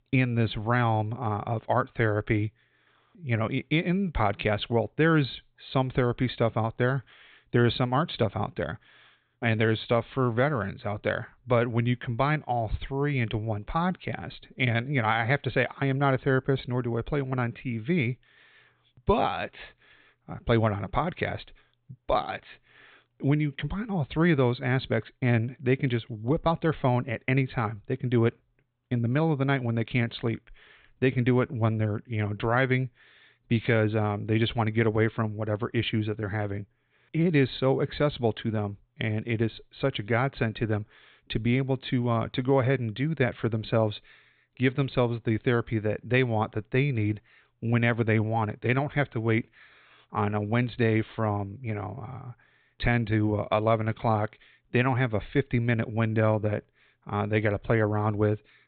in this realm uh, of art therapy. You know, in podcasts, well, there's some therapy stuff out there, there is some art stuff out there, and there's stuff for veterans out there. But when you combine all three into one podcast, and, you know, I have to say, I am not a therapist, nor do I play one on TV, but. I Play one on a podcast, but when you combine all three of those aspects, and they can just whip out their phone at any time, they can do it in the middle of the night when they can't sleep. They can do it when they're you know driving because um, they just want to get away from whatever issues that they're having. It is so accessible to them, and it is such a godsend to them to be able to uh, to go ahead and do that for themselves, give themselves the therapy that they want, that they need whenever they want it. They don't have to wait. On a Wednesday from you know uh, ten to uh, eleven o'clock, they don't have a fifty-minute window that uh, they got to play around with.